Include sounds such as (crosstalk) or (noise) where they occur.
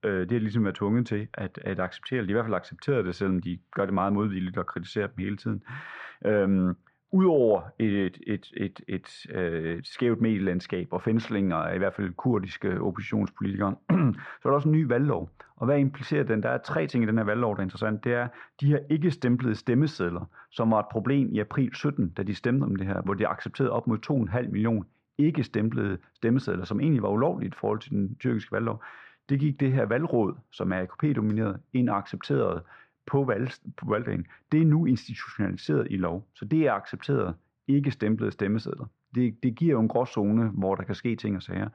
Øh, det er ligesom været tvunget til at, at acceptere, de i hvert fald accepterer det, selvom de gør det meget modvilligt og kritiserer dem hele tiden. Øhm, Udover et, et, et, et, et skævt medielandskab og fængslinger af i hvert fald kurdiske oppositionspolitikere, (coughs) så er der også en ny valglov. Og hvad implicerer den? Der er tre ting i den her valglov, der er interessant. Det er de her ikke-stemplede stemmesedler, som var et problem i april 17, da de stemte om det her, hvor de accepterede op mod 2,5 million ikke-stemplede stemmesedler, som egentlig var ulovligt i forhold til den tyrkiske valglov. Det gik det her valgråd, som er AKP-domineret, accepteret. På, valg, på valgdagen, det er nu institutionaliseret i lov, så det er accepteret, ikke stemplet stemmesedler. det Det giver jo en grå zone, hvor der kan ske ting og sager.